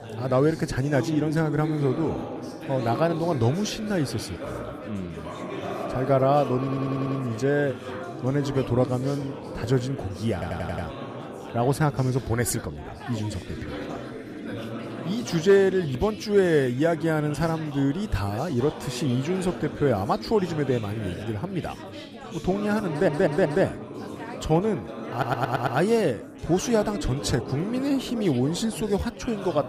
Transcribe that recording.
아나왜 이렇게 잔인하지 이런 생각을 하면서도 어 나가는 동안 너무 신나 있었을 거예요 음. 잘 가라 너는 이제 너네 집에 돌아가면 다져진 고기야 라고 생각하면서 보냈을 겁니다 이준석 대표를 이 주제를 이번 주에 이야기하는 사람들이 다 이렇듯이 이준석 대표의 아마추어리즘에 대해 많이 얘기들 합니다. 뭐 동의하는데 저는 아예 보수 야당 전체 국민의힘이 원실 속의 화초인 것